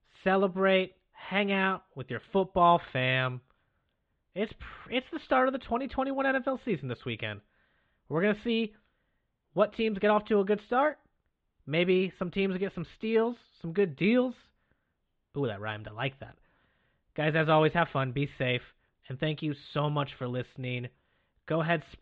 celebrate, hang out with your football fam. It's pr- it's the start of the 2021 NFL season this weekend. We're going to see what teams get off to a good start. Maybe some teams will get some steals, some good deals. Ooh, that rhymed. I like that. Guys, as always, have fun, be safe, and thank you so much for listening. Go ahead,